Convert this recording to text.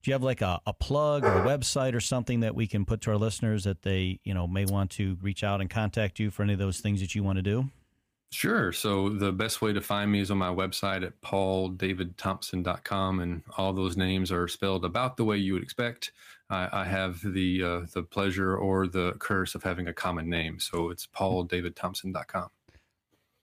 do you have like a, a plug or a website or something that we can put to our listeners that they you know may want to reach out and contact you for any of those things that you want to do? sure. so the best way to find me is on my website at paul.davidthompson.com. and all those names are spelled about the way you would expect. i, I have the uh, the pleasure or the curse of having a common name, so it's paul.davidthompson.com.